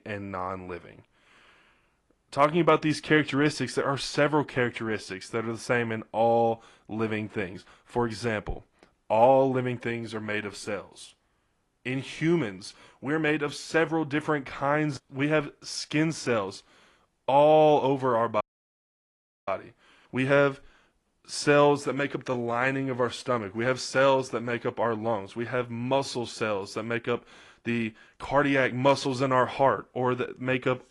and non living. Talking about these characteristics, there are several characteristics that are the same in all living things. For example, all living things are made of cells. In humans, we're made of several different kinds. We have skin cells all over our body, we have cells that make up the lining of our stomach, we have cells that make up our lungs, we have muscle cells that make up the cardiac muscles in our heart, or that make up